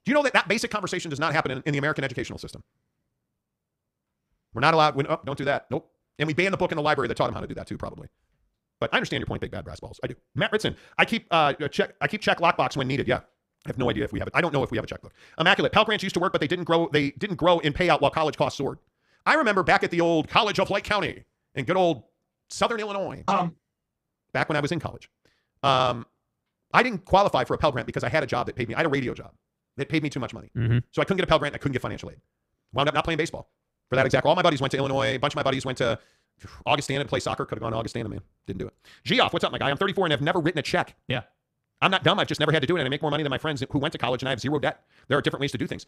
Do you know that that basic conversation does not happen in in the American educational system? We're not allowed. When up, oh, don't do that. Nope. And we banned the book in the library that taught him how to do that too, probably. But I understand your point, big bad brass balls. I do. Matt Ritson. I keep uh check I keep check lockbox when needed. Yeah. I have no idea if we have it. I don't know if we have a checkbook. Immaculate. Pell grants used to work, but they didn't grow they didn't grow in payout while college costs soared. I remember back at the old College of Light County and good old Southern Illinois. Um back when I was in college. Um, I didn't qualify for a Pell Grant because I had a job that paid me, I had a radio job that paid me too much money. Mm-hmm. So I couldn't get a Pell Grant and I couldn't get financial aid. Wound up not playing baseball for that exact all my buddies went to Illinois. A bunch of my buddies went to Augustana to play soccer. Could have gone to Augustana, man. Didn't do it. G off. What's up, my guy? I'm 34 and have never written a check. Yeah, I'm not dumb. I've just never had to do it, and I make more money than my friends who went to college. And I have zero debt. There are different ways to do things.